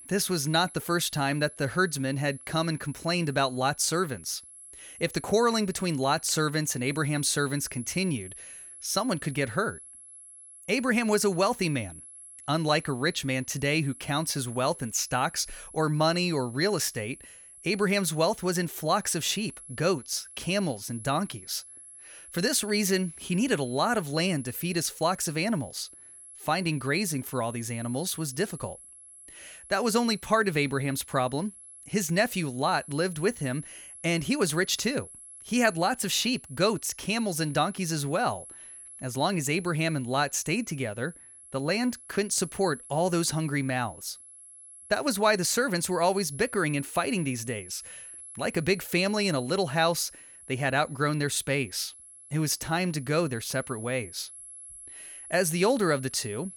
this was not the first time that the herdsmen had come and complained about lot's servants if the quarreling between lot's servants and abraham's servants continued someone could get hurt. Abraham was a wealthy man. Unlike a rich man today who counts his wealth in stocks or money or real estate, Abraham's wealth was in flocks of sheep, goats, camels, and donkeys. For this reason, he needed a lot of land to feed his flocks of animals. Finding grazing for all these animals was difficult. That was only part of Abraham's problem. His nephew Lot lived with him, and he was rich too. He had lots of sheep, goats, camels, and donkeys as well. As long as Abraham and Lot stayed together, the land couldn't support all those hungry mouths. That was why the servants were always bickering and fighting these days. Like a big family in a little house, they had outgrown their space. It was time to go their separate ways. As the older of the two,